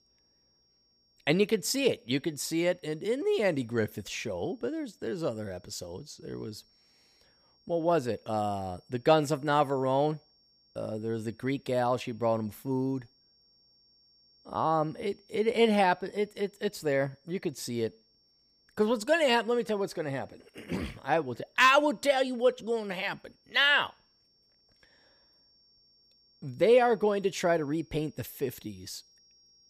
And you could see it. You could see it in, in the Andy Griffith show, but there's there's other episodes. There was what was it? Uh The Guns of Navarone. Uh there's the Greek gal, she brought him food. Um, it it it happened. It it it's there. You could see it. Cause what's gonna happen? Let me tell you what's gonna happen. I will t- I will tell you what's gonna happen now. They are going to try to repaint the '50s